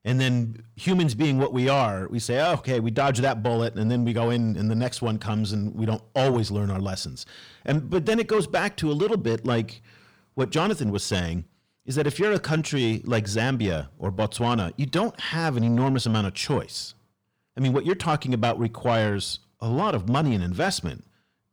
and then humans being what we are we say oh, okay we dodge that bullet and then we go in and the next one comes and we don't always learn our lessons and but then it goes back to a little bit like what jonathan was saying is that if you're a country like zambia or botswana you don't have an enormous amount of choice i mean what you're talking about requires a lot of money and investment